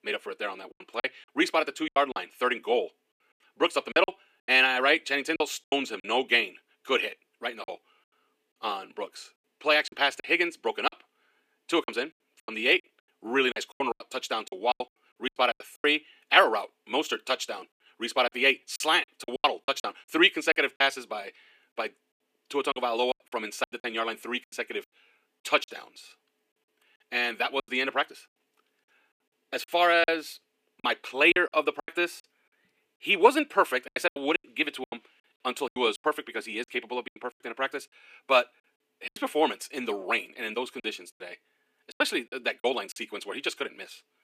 made up for it there on that one play. Respot at the two yard line, third and goal. Brooks up the middle, and I write Channing Tindall stones him, no gain. Good hit, right in the hole on Brooks. Play action pass to Higgins, broken up. Tua comes in from the eight. Really nice corner route, touchdown to Waddle. Respot at the three, arrow route mostert touchdown respot at the eight slant to waddle touchdown three consecutive passes by by tuatonga valoa from inside the ten yard line three consecutive touchdowns and that was the end of practice as far as my player of the practice he wasn't perfect and i said i wouldn't give it to him until he was perfect, because he is capable of being perfect in a practice. But his performance in the rain and in those conditions today, especially th- that goal line sequence where he just couldn't miss,